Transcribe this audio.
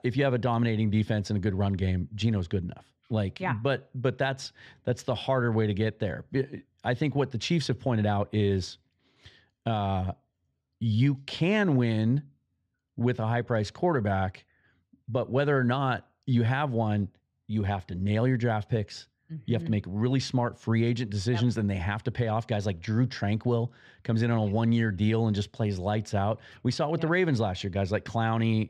if you have a dominating defense and a good run game, Gino's good enough. Like yeah. but but that's that's the harder way to get there. It, I think what the Chiefs have pointed out is, uh, you can win with a high-priced quarterback, but whether or not you have one, you have to nail your draft picks. Mm-hmm. You have to make really smart free agent decisions, yep. and they have to pay off. Guys like Drew Tranquil comes in on a one-year deal and just plays lights out. We saw it with yeah. the Ravens last year. Guys like Clowney